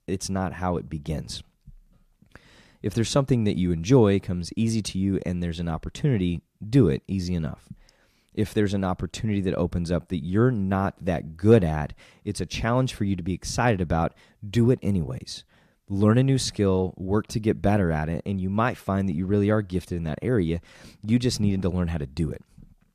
it's not how it begins if there's something that you enjoy comes easy to you and there's an opportunity do it easy enough if there's an opportunity that opens up that you're not that good at, it's a challenge for you to be excited about, do it anyways. Learn a new skill, work to get better at it, and you might find that you really are gifted in that area. You just needed to learn how to do it.